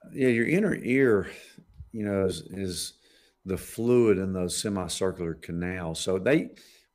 yeah your inner ear you know is, is the fluid in those semicircular canals so they